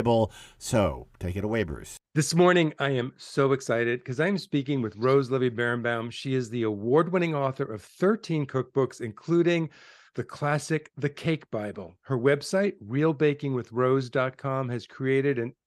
so take it away bruce this morning i am so excited because i'm speaking with rose levy berenbaum she is the award winning author of 13 cookbooks including the classic the cake bible her website realbakingwithrose.com has created an